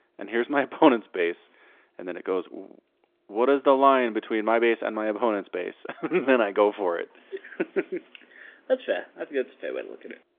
and here's my opponent's base. And then it goes, What is the line between my base and my opponent's base? and then I go for it. that's fair. I think that's a fair way to look at it.